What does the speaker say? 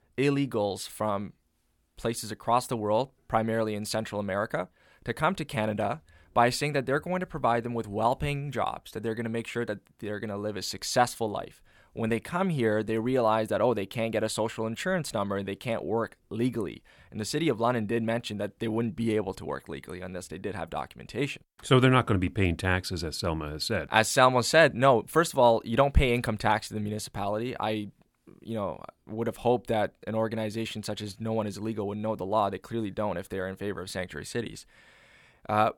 illegals from places across the world, primarily in Central America, to come to Canada by saying that they're going to provide them with well-paying jobs, that they're going to make sure that they're going to live a successful life. When they come here, they realize that, oh, they can't get a social insurance number and they can't work legally. And the city of London did mention that they wouldn't be able to work legally unless they did have documentation. So they're not going to be paying taxes, as Selma has said. As Selma said, no. First of all, you don't pay income tax to the municipality. I you know, would have hoped that an organization such as No One Is Illegal would know the law. They clearly don't if they're in favor of sanctuary cities. Uh,